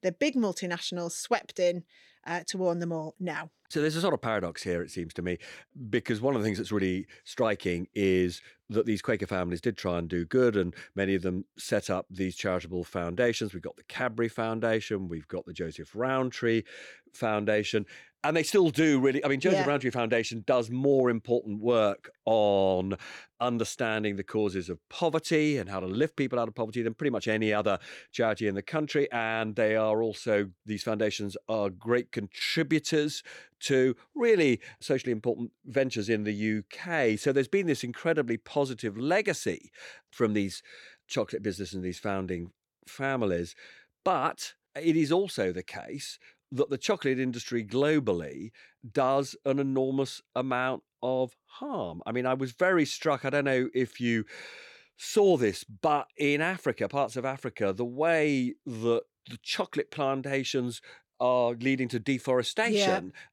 The big multinationals swept in uh, to warn them all now. So there's a sort of paradox here, it seems to me, because one of the things that's really striking is that these Quaker families did try and do good, and many of them set up these charitable foundations. We've got the Cadbury Foundation, we've got the Joseph Roundtree. Foundation and they still do really. I mean, Joseph yeah. Rowntree Foundation does more important work on understanding the causes of poverty and how to lift people out of poverty than pretty much any other charity in the country. And they are also, these foundations are great contributors to really socially important ventures in the UK. So there's been this incredibly positive legacy from these chocolate businesses and these founding families. But it is also the case. That the chocolate industry globally does an enormous amount of harm. I mean, I was very struck. I don't know if you saw this, but in Africa, parts of Africa, the way that the chocolate plantations are leading to deforestation